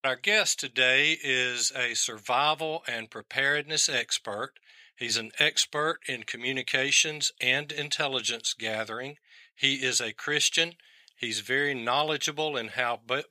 Our guest today is a survival and preparedness expert he's an expert in communications and intelligence gathering. he is a christian. he's very knowledgeable in how